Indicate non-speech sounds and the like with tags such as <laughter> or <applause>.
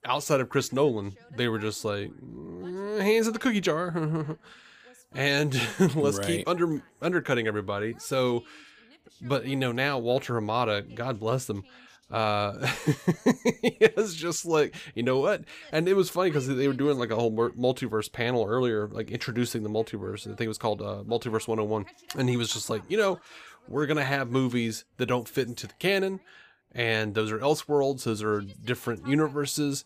outside of Chris Nolan, they were just like, hands at the cookie jar. <laughs> and <laughs> let's right. keep under, undercutting everybody. So, but you know, now Walter Hamada, God bless them. He uh, <laughs> was just like, you know what? And it was funny because they were doing like a whole multiverse panel earlier, like introducing the multiverse. I think it was called uh, Multiverse 101. And he was just like, you know, we're going to have movies that don't fit into the canon. And those are else worlds; those are different universes.